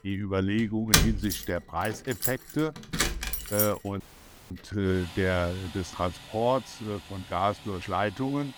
die Überlegungen hinsichtlich der Preiseffekte äh, und äh, der, des Transports äh, von Gas durch Leitungen